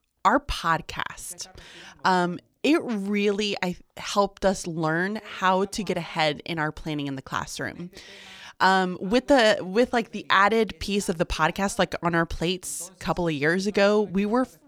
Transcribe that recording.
our podcast. Um, it really I helped us learn how to get ahead in our planning in the classroom. Um, with the with like the added piece of the podcast, like on our plates, a couple of years ago, we were